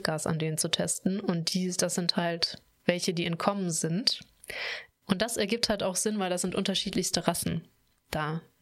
an denen zu testen. Und dies, das sind halt welche, die entkommen sind. Und das ergibt halt auch Sinn, weil das sind unterschiedlichste Rassen da.